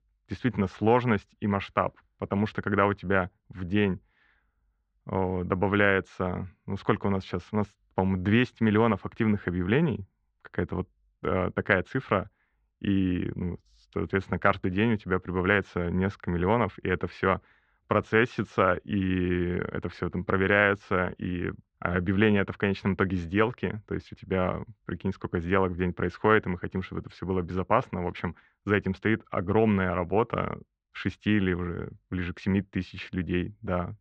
действительно сложность и масштаб, потому что, когда у тебя в день добавляется, ну, сколько у нас сейчас, у нас, по-моему, 200 миллионов активных объявлений, какая-то вот такая цифра, и, ну, соответственно, каждый день у тебя прибавляется несколько миллионов, и это все процессится, и это все там проверяется, и объявление это в конечном итоге сделки, то есть у тебя прикинь сколько сделок в день происходит, и мы хотим, чтобы это все было безопасно. В общем, за этим стоит огромная работа шести или уже ближе к семи тысяч людей, да.